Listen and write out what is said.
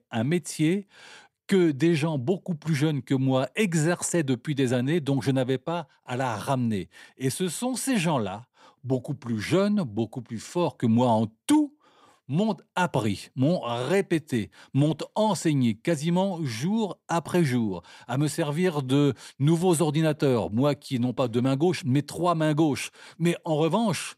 un métier que des gens beaucoup plus jeunes que moi exerçaient depuis des années, donc je n'avais pas à la ramener. Et ce sont ces gens-là, beaucoup plus jeunes, beaucoup plus forts que moi en tout, m'ont appris, m'ont répété, m'ont enseigné quasiment jour après jour à me servir de nouveaux ordinateurs, moi qui n'ai pas de main gauche, mais trois mains gauches. Mais en revanche,